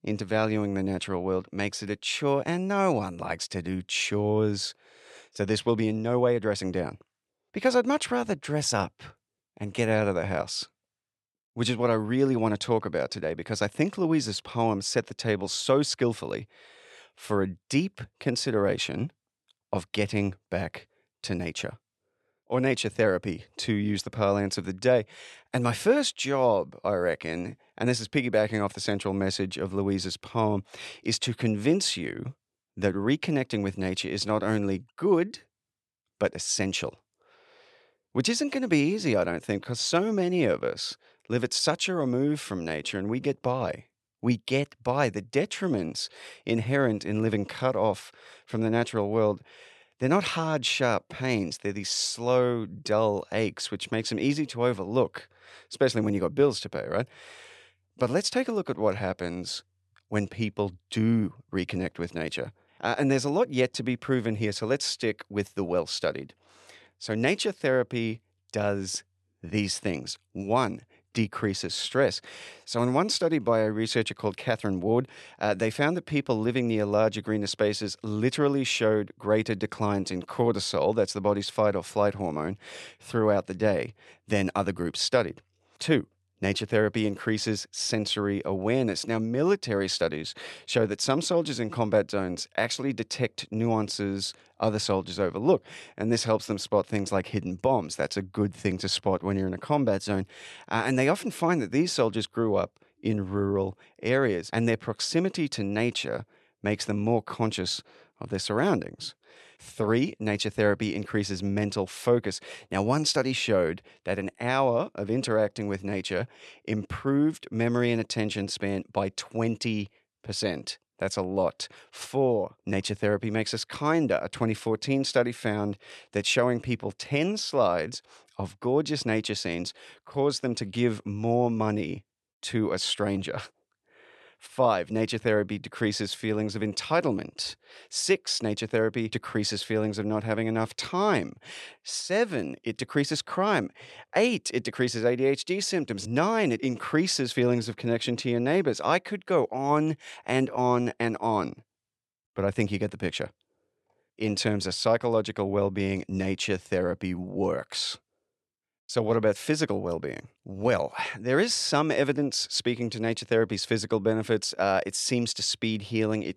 into valuing the natural world makes it a chore, and no one likes to do chores. So this will be in no way a dressing down, because I'd much rather dress up and get out of the house, which is what I really want to talk about today, because I think Louise's poem set the table so skillfully for a deep consideration of getting back to nature, or nature therapy, to use the parlance of the day. And my first job, I reckon and this is piggybacking off the central message of louise's poem, is to convince you that reconnecting with nature is not only good, but essential. which isn't going to be easy, i don't think, because so many of us live at such a remove from nature and we get by. we get by the detriments inherent in living cut off from the natural world. they're not hard, sharp pains. they're these slow, dull aches which makes them easy to overlook, especially when you've got bills to pay, right? But let's take a look at what happens when people do reconnect with nature. Uh, and there's a lot yet to be proven here, so let's stick with the well studied. So, nature therapy does these things one, decreases stress. So, in one study by a researcher called Catherine Ward, uh, they found that people living near larger, greener spaces literally showed greater declines in cortisol, that's the body's fight or flight hormone, throughout the day than other groups studied. Two, Nature therapy increases sensory awareness. Now, military studies show that some soldiers in combat zones actually detect nuances other soldiers overlook. And this helps them spot things like hidden bombs. That's a good thing to spot when you're in a combat zone. Uh, and they often find that these soldiers grew up in rural areas and their proximity to nature. Makes them more conscious of their surroundings. Three, nature therapy increases mental focus. Now, one study showed that an hour of interacting with nature improved memory and attention span by 20%. That's a lot. Four, nature therapy makes us kinder. A 2014 study found that showing people 10 slides of gorgeous nature scenes caused them to give more money to a stranger. Five, nature therapy decreases feelings of entitlement. Six, nature therapy decreases feelings of not having enough time. Seven, it decreases crime. Eight, it decreases ADHD symptoms. Nine, it increases feelings of connection to your neighbors. I could go on and on and on, but I think you get the picture. In terms of psychological well being, nature therapy works. So, what about physical well being? Well, there is some evidence speaking to nature therapy's physical benefits. Uh, it seems to speed healing,